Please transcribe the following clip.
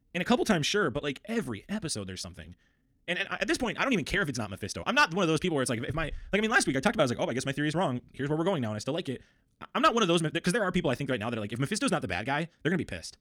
And a couple times, sure, but like every episode there's something. And, and I, at this point, I don't even care if it's not Mephisto. I'm not one of those people where it's like, if, if my. Like, I mean, last week I talked about it. I was like, oh, I guess my theory is wrong. Here's where we're going now. And I still like it. I'm not one of those. Because there are people I think right now that are like, if Mephisto's not the bad guy, they're going to be pissed.